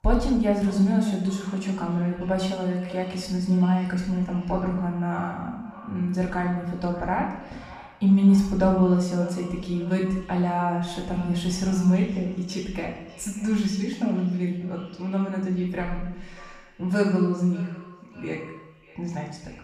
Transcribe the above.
потім я зрозуміла, що дуже хочу камеру. Я побачила, як якісно знімає якась моя там подруга на дзеркальний фотоапарат, і мені сподобалося цей такий вид, а-ля, що там є щось розмите і чітке. Це дуже смішно, але, блін, от воно мене тоді прям вибило з ніг, як, не знаю, так